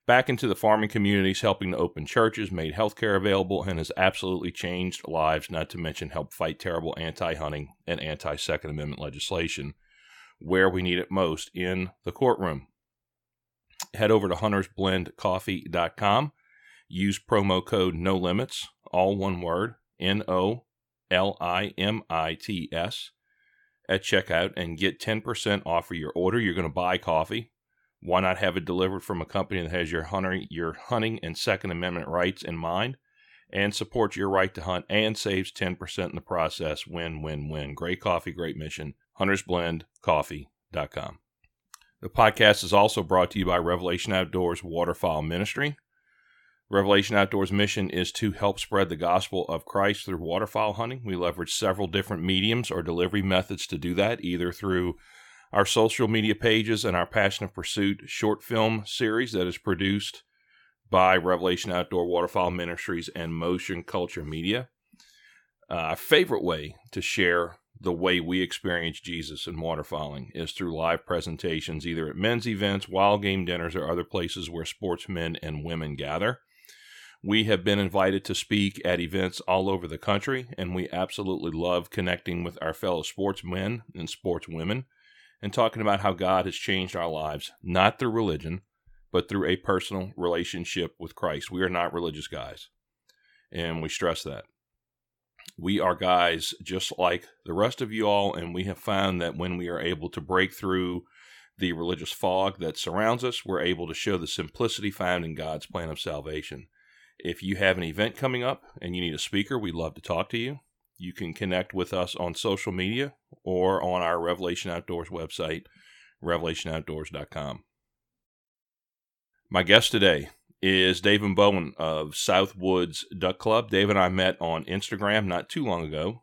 back into the farming communities helping to open churches made health care available and has absolutely changed lives not to mention help fight terrible anti-hunting and anti-second amendment legislation where we need it most in the courtroom head over to huntersblendcoffee.com use promo code no limits all one word n-o-l-i-m-i-t-s at checkout and get 10% off your order you're going to buy coffee why not have it delivered from a company that has your hunting, your hunting and Second Amendment rights in mind, and supports your right to hunt, and saves ten percent in the process? Win, win, win! Great coffee, great mission. Huntersblendcoffee.com. The podcast is also brought to you by Revelation Outdoors Waterfowl Ministry. Revelation Outdoors' mission is to help spread the gospel of Christ through waterfowl hunting. We leverage several different mediums or delivery methods to do that, either through our social media pages and our Passion of Pursuit short film series that is produced by Revelation Outdoor Waterfall Ministries and Motion Culture Media. Our uh, favorite way to share the way we experience Jesus and waterfalling is through live presentations, either at men's events, wild game dinners, or other places where sportsmen and women gather. We have been invited to speak at events all over the country, and we absolutely love connecting with our fellow sportsmen and sportswomen. And talking about how God has changed our lives, not through religion, but through a personal relationship with Christ. We are not religious guys, and we stress that. We are guys just like the rest of you all, and we have found that when we are able to break through the religious fog that surrounds us, we're able to show the simplicity found in God's plan of salvation. If you have an event coming up and you need a speaker, we'd love to talk to you. You can connect with us on social media or on our Revelation Outdoors website, revelationoutdoors.com. My guest today is David Bowen of Southwoods Duck Club. David and I met on Instagram not too long ago.